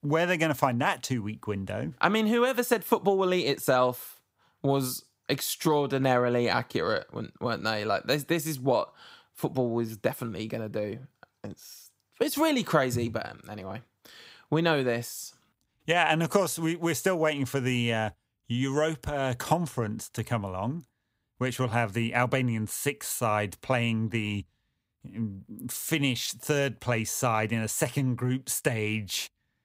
Where they're going to find that two week window? I mean, whoever said football will eat itself was. Extraordinarily accurate, weren't they? Like this, this is what football was definitely going to do. It's it's really crazy, but anyway, we know this. Yeah, and of course, we we're still waiting for the uh, Europa Conference to come along, which will have the Albanian sixth side playing the Finnish third place side in a second group stage